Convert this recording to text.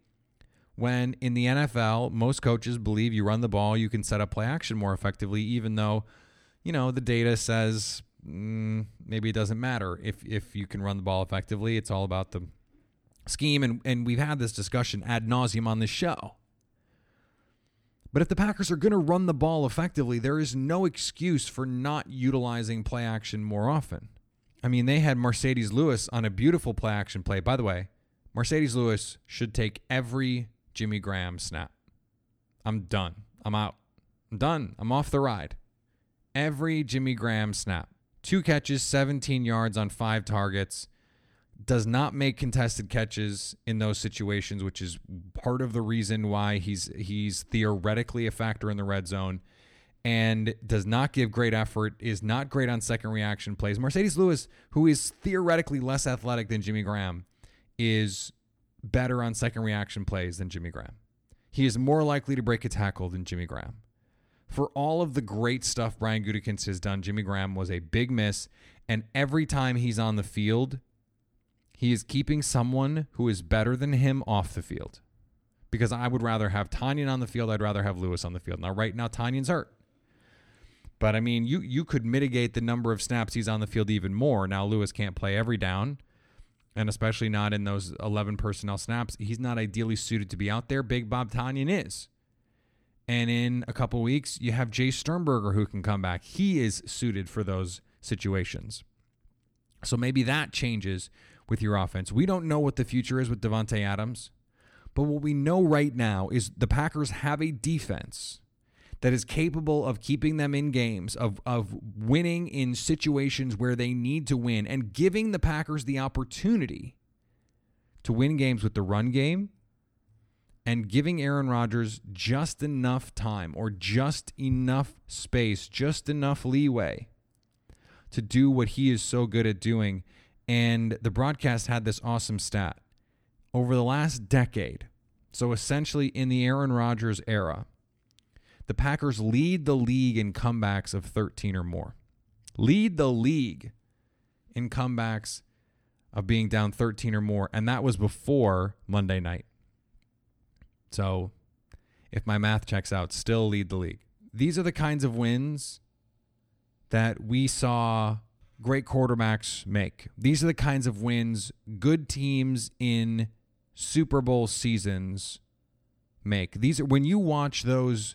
When in the NFL, most coaches believe you run the ball, you can set up play action more effectively. Even though, you know, the data says mm, maybe it doesn't matter if if you can run the ball effectively. It's all about the scheme, and and we've had this discussion ad nauseum on this show. But if the Packers are going to run the ball effectively, there is no excuse for not utilizing play action more often. I mean, they had Mercedes Lewis on a beautiful play action play. By the way, Mercedes Lewis should take every Jimmy Graham snap. I'm done. I'm out. I'm done. I'm off the ride. Every Jimmy Graham snap. 2 catches, 17 yards on 5 targets does not make contested catches in those situations, which is part of the reason why he's he's theoretically a factor in the red zone and does not give great effort is not great on second reaction plays. Mercedes Lewis, who is theoretically less athletic than Jimmy Graham, is Better on second reaction plays than Jimmy Graham. He is more likely to break a tackle than Jimmy Graham. For all of the great stuff Brian Gudikins has done, Jimmy Graham was a big miss. And every time he's on the field, he is keeping someone who is better than him off the field. Because I would rather have Tanyan on the field, I'd rather have Lewis on the field. Now, right now Tanyan's hurt. But I mean, you you could mitigate the number of snaps he's on the field even more. Now Lewis can't play every down. And especially not in those 11 personnel snaps. He's not ideally suited to be out there. Big Bob Tanyan is. And in a couple weeks, you have Jay Sternberger who can come back. He is suited for those situations. So maybe that changes with your offense. We don't know what the future is with Devontae Adams, but what we know right now is the Packers have a defense. That is capable of keeping them in games, of, of winning in situations where they need to win, and giving the Packers the opportunity to win games with the run game, and giving Aaron Rodgers just enough time or just enough space, just enough leeway to do what he is so good at doing. And the broadcast had this awesome stat. Over the last decade, so essentially in the Aaron Rodgers era, the packers lead the league in comebacks of 13 or more lead the league in comebacks of being down 13 or more and that was before monday night so if my math checks out still lead the league these are the kinds of wins that we saw great quarterbacks make these are the kinds of wins good teams in super bowl seasons make these are when you watch those